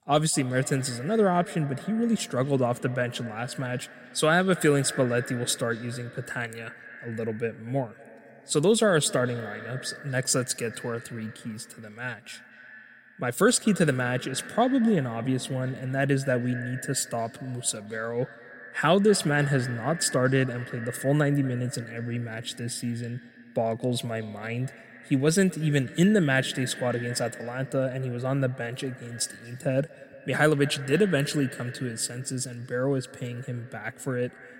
Obviously, Mertens is another option, but he really struggled off the bench last match, so I have a feeling Spalletti will start using Patania a little bit more. So those are our starting lineups. Next, let's get to our three keys to the match. My first key to the match is probably an obvious one, and that is that we need to stop Musa Barrow. How this man has not started and played the full 90 minutes in every match this season boggles my mind. He wasn't even in the matchday squad against Atalanta, and he was on the bench against Inter. Mihailovic did eventually come to his senses, and Barrow is paying him back for it.